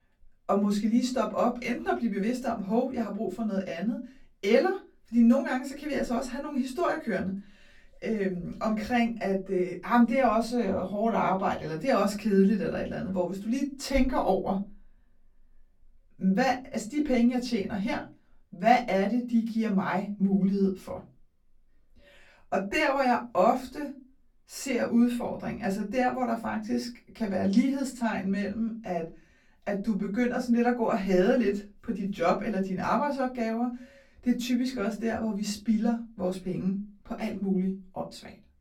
at måske lige stoppe op, enten at blive bevidst om, hov, jeg har brug for noget andet, eller, fordi nogle gange, så kan vi altså også have nogle historiekørende, kørende, øh, omkring at, jamen øh, ah, det er også hårdt arbejde, eller det er også kedeligt, eller et eller andet, hvor hvis du lige tænker over, hvad, altså de penge, jeg tjener her, hvad er det, de giver mig mulighed for? Og der, hvor jeg ofte ser udfordring, altså der, hvor der faktisk kan være lighedstegn mellem, at, at du begynder sådan lidt at gå og hade lidt på dit job eller dine arbejdsopgaver, det er typisk også der, hvor vi spilder vores penge på alt muligt åndssvagt.